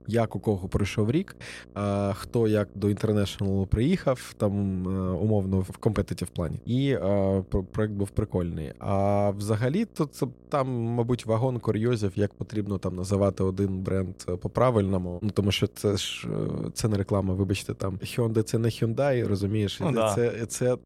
Як у кого пройшов рік, а хто як до Інтернешнл приїхав там, умовно в компетитів плані. І а, проект був прикольний. А взагалі-то це там, мабуть, вагон кур'озів. Як потрібно там називати один бренд по правильному, ну тому що це ж це не реклама. Вибачте, там Hyundai, це не Hyundai, розумієш? Oh, це про да. це, це, це,